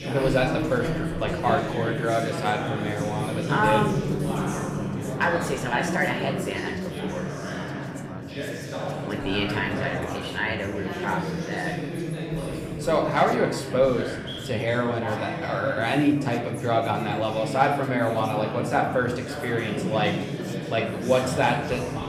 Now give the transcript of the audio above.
Was that the first like hardcore drug aside from marijuana that you um, did? I would say so. When I started. I had Xanax before, um, like the anti-anxiety medication. I had a real problem with that. So, how are you exposed to heroin or that or any type of drug on that level aside from marijuana? Like, what's that first experience like? Like, what's that de-